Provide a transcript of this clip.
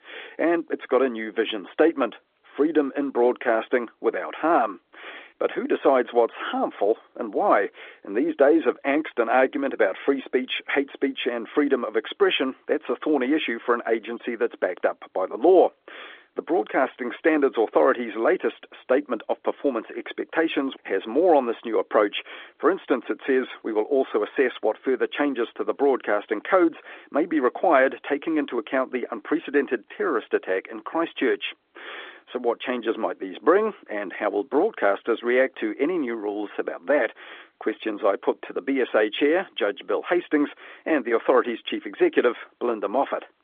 and it's got a new vision statement. Freedom in broadcasting without harm. But who decides what's harmful and why? In these days of angst and argument about free speech, hate speech, and freedom of expression, that's a thorny issue for an agency that's backed up by the law. The Broadcasting Standards Authority's latest statement of performance expectations has more on this new approach. For instance, it says, We will also assess what further changes to the broadcasting codes may be required, taking into account the unprecedented terrorist attack in Christchurch. So, what changes might these bring, and how will broadcasters react to any new rules about that? Questions I put to the BSA Chair, Judge Bill Hastings, and the Authority's Chief Executive, Belinda Moffat.